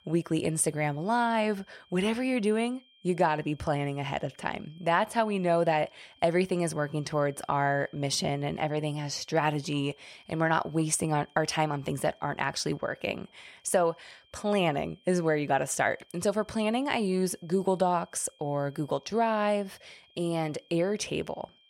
weekly instagram live whatever you're doing you got to be planning ahead of time. That's how we know that everything is working towards our mission and everything has strategy and we're not wasting our time on things that aren't actually working. So, planning is where you got to start. And so for planning, I use Google Docs or Google Drive and Airtable.